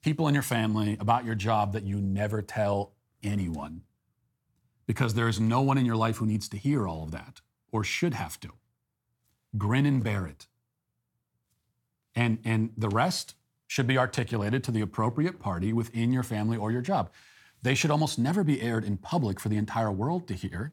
people in your family, about your job that you never tell anyone because there is no one in your life who needs to hear all of that or should have to. Grin and bear it. And, and the rest should be articulated to the appropriate party within your family or your job. They should almost never be aired in public for the entire world to hear